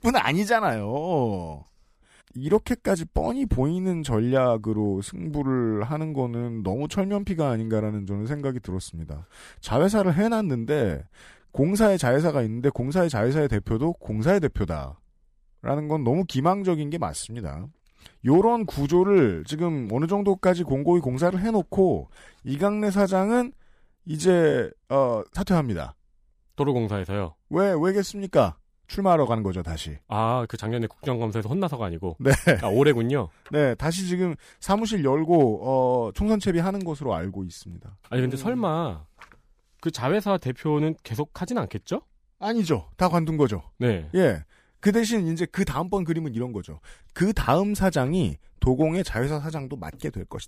아니잖아요. 이렇게까지 뻔히 보이는 전략으로 승부를 하는 거는 너무 철면피가 아닌가라는 저는 생각이 들었습니다. 자회사를 해놨는데 공사의 자회사가 있는데 공사의 자회사의 대표도 공사의 대표다라는 건 너무 기망적인 게 맞습니다. 요런 구조를 지금 어느 정도까지 공고히 공사를 해놓고 이강래 사장은 이제 어, 사퇴합니다 도로공사에서요 왜 왜겠습니까 출마하러 가는 거죠 다시 아그 작년에 국정감사에서 혼나서가 아니고 네 아, 올해군요 네 다시 지금 사무실 열고 어 총선 채비 하는 것으로 알고 있습니다 아니 근데 음... 설마 그 자회사 대표는 계속 하진 않겠죠 아니죠 다 관둔 거죠 네예 그 대신 이제 그 다음 번 그림은 이런 거죠. 그 다음 사장이 도공의 자회사 사장도 맞게될